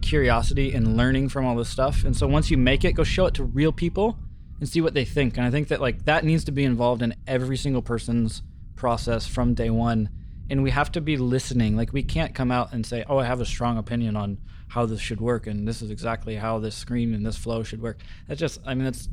curiosity and learning from all this stuff. And so once you make it, go show it to real people and see what they think. And I think that like that needs to be involved in every single person's process from day one. And we have to be listening. Like we can't come out and say, oh, I have a strong opinion on how this should work. And this is exactly how this screen and this flow should work. That's just, I mean, that's,